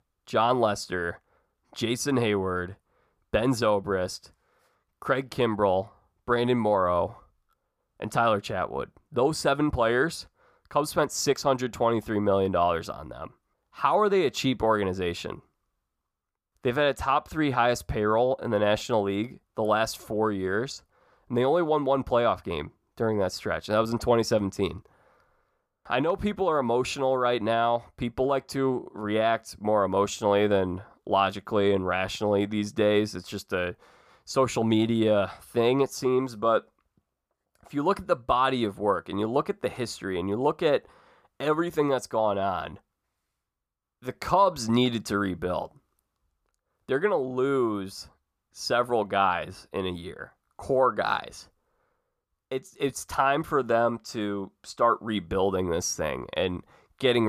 John Lester, Jason Hayward, Ben Zobrist, Craig Kimbrell, Brandon Morrow, and Tyler Chatwood. Those seven players, Cubs spent $623 million on them. How are they a cheap organization? They've had a top three highest payroll in the National League the last four years. And they only won one playoff game during that stretch. That was in 2017. I know people are emotional right now. People like to react more emotionally than logically and rationally these days. It's just a social media thing, it seems. But if you look at the body of work and you look at the history and you look at everything that's gone on, the Cubs needed to rebuild. They're gonna lose several guys in a year. Core guys, it's, it's time for them to start rebuilding this thing and getting